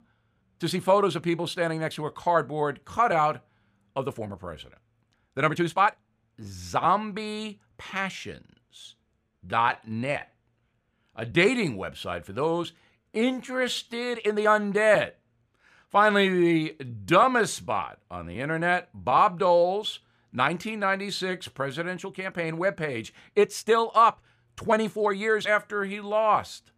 to see photos of people standing next to a cardboard cutout of the former president. the number two spot, zombie passions.net a dating website for those interested in the undead finally the dumbest spot on the internet bob dole's 1996 presidential campaign webpage it's still up 24 years after he lost